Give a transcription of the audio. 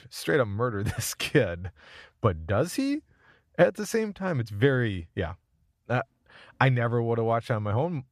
straight up murder this kid. But does he? At the same time, it's very, yeah. Uh, I never would have watched it on my home,